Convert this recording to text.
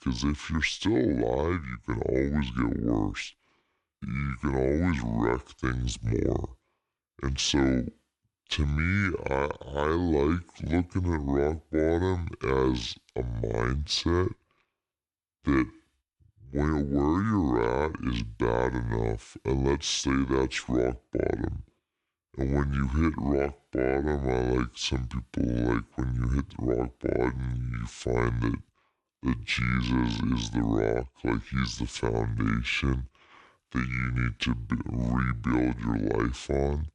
if you're still alive, you can always get worse. You can always wreck things more. And so to me, I, I like looking at rock bottom as a mindset that where you're at is bad enough and let's say that's rock bottom and when you hit rock bottom I like some people like when you hit the rock bottom you find that that Jesus is the rock like he's the foundation that you need to b- rebuild your life on